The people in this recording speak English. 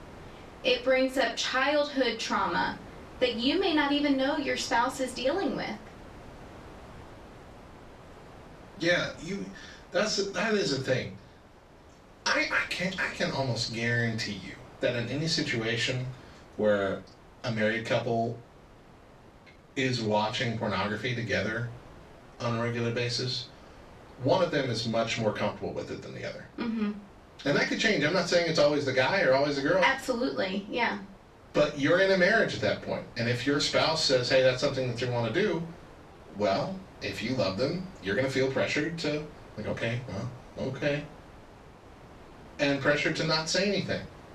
it brings up childhood trauma that you may not even know your spouse is dealing with yeah you that's that is a thing i, I can i can almost guarantee you that in any situation where a married couple is watching pornography together on a regular basis one of them is much more comfortable with it than the other mm-hmm. and that could change i'm not saying it's always the guy or always the girl absolutely yeah but you're in a marriage at that point and if your spouse says hey that's something that you want to do well if you love them you're going to feel pressured to like okay well okay and pressured to not say anything